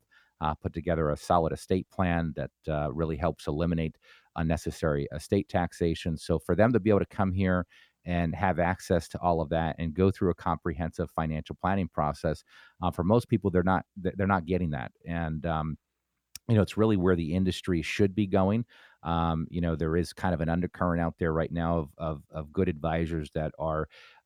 uh, put together a solid estate plan that uh, really helps eliminate unnecessary estate taxation so for them to be able to come here and have access to all of that and go through a comprehensive financial planning process uh, for most people they're not they're not getting that and um, you know it's really where the industry should be going um, you know, there is kind of an undercurrent out there right now of of of good advisors that are